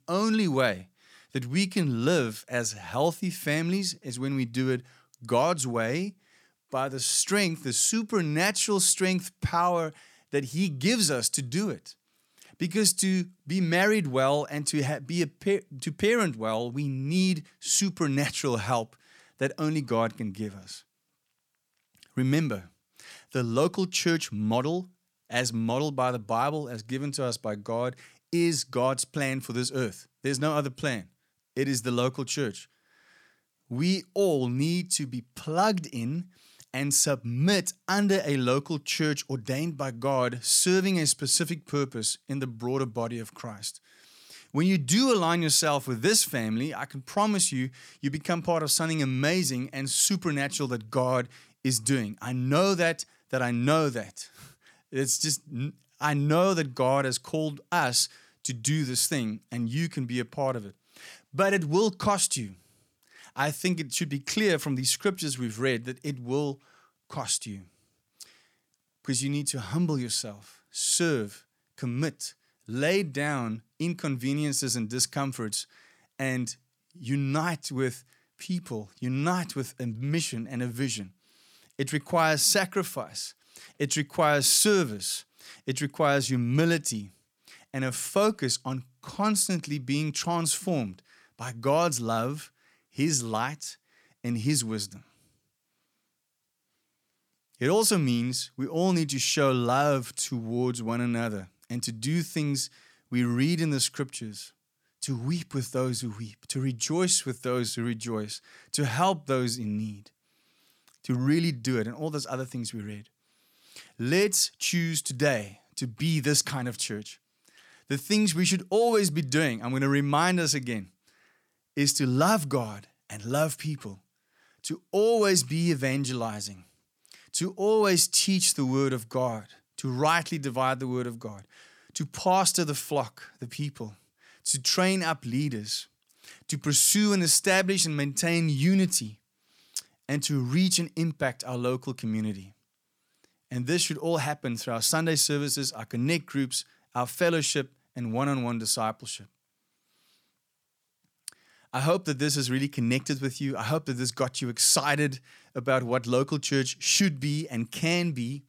only way that we can live as healthy families is when we do it God's way by the strength, the supernatural strength, power that He gives us to do it. Because to be married well and to have, be a, to parent well, we need supernatural help that only God can give us. Remember, the local church model, as modeled by the Bible, as given to us by God, is God's plan for this earth. There's no other plan. It is the local church. We all need to be plugged in, and submit under a local church ordained by God serving a specific purpose in the broader body of Christ. When you do align yourself with this family, I can promise you you become part of something amazing and supernatural that God is doing. I know that that I know that it's just I know that God has called us to do this thing and you can be a part of it. But it will cost you I think it should be clear from these scriptures we've read that it will cost you. Because you need to humble yourself, serve, commit, lay down inconveniences and discomforts, and unite with people, unite with a mission and a vision. It requires sacrifice, it requires service, it requires humility, and a focus on constantly being transformed by God's love. His light and His wisdom. It also means we all need to show love towards one another and to do things we read in the scriptures to weep with those who weep, to rejoice with those who rejoice, to help those in need, to really do it, and all those other things we read. Let's choose today to be this kind of church. The things we should always be doing, I'm going to remind us again is to love God and love people to always be evangelizing to always teach the word of God to rightly divide the word of God to pastor the flock the people to train up leaders to pursue and establish and maintain unity and to reach and impact our local community and this should all happen through our Sunday services our connect groups our fellowship and one-on-one discipleship I hope that this has really connected with you. I hope that this got you excited about what local church should be and can be.